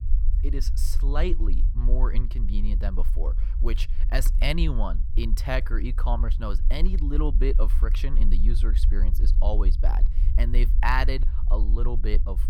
it is slightly more inconvenient than before, which, as anyone in tech or e commerce knows, any little bit of friction in the user experience is always bad. And they've added a little bit of